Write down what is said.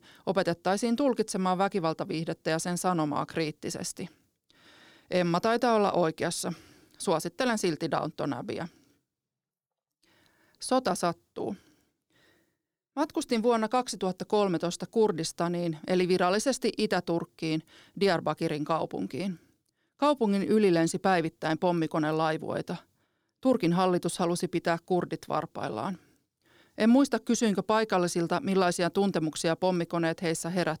opetettaisiin tulkitsemaan väkivaltaviihdettä ja sen sanomaa kriittisesti? Emma taitaa olla oikeassa. Suosittelen silti Downton Abbeyä. Sota sattuu. Matkustin vuonna 2013 Kurdistaniin, eli virallisesti Itä-Turkkiin, Diyarbakirin kaupunkiin. Kaupungin ylilensi päivittäin pommikone laivoita. Turkin hallitus halusi pitää kurdit varpaillaan. En muista kysyinkö paikallisilta, millaisia tuntemuksia pommikoneet heissä